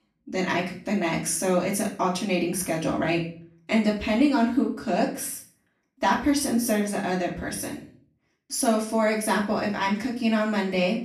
then I cook the next. So it's an alternating schedule, right? And depending on who cooks, that person serves the other person. So, for example, if I'm cooking on Monday,